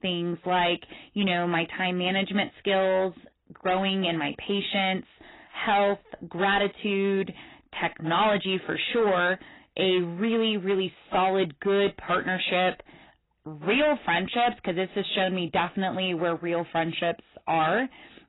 things like, you know, my time management skills, growing in my patience, health, gratitude, technology for sure, a really, really solid, good partnership, real friendships, because this has shown me definitely where real friendships are.